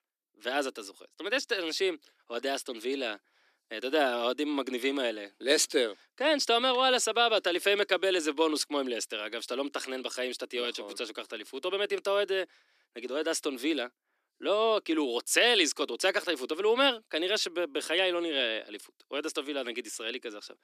ואז אתה זוכה. זאת אומרת, יש אנשים, אוהדי אסטון וילה, אתה יודע, אוהדים המגניבים האלה. לסטר. כן, שאתה אומר, וואלה, סבבה, אתה לפעמים מקבל איזה בונוס כמו עם לסטר. אגב, שאתה לא מתכנן בחיים שאתה תהיה אוהד של קבוצה של כל כך אליפות, לא, כאילו, הוא רוצה לזכות, הוא רוצה לקחת אליפות, אבל הוא אומר, כנראה שבחיי לא נראה אליפות. הוא יודע שאתה לה, נגיד, ישראלי כזה עכשיו.